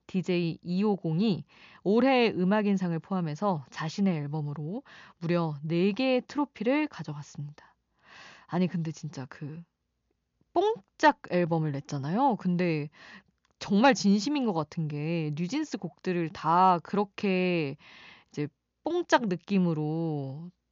DJ 250이 올해 의 음악 인상을 포함해서 자신의 앨범으로 무려 4개의 트로피를 가져갔습니다. 아니 근데 진짜 그 뽕짝 앨범을 냈잖아요. 근데 정말 진심인 것 같은 게 뉴진스 곡들을 다 그렇게 이제 뽕짝 느낌으로